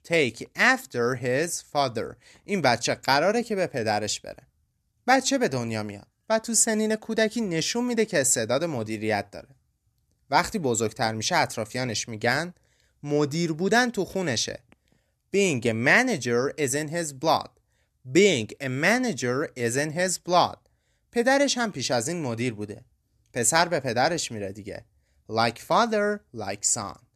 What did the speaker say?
take after his father. این بچه قراره که به پدرش بره. بچه به دنیا میاد. و تو سنین کودکی نشون میده که استعداد مدیریت داره وقتی بزرگتر میشه اطرافیانش میگن مدیر بودن تو خونشه Being a manager is in his blood Being a manager is in his blood پدرش هم پیش از این مدیر بوده پسر به پدرش میره دیگه Like father, like son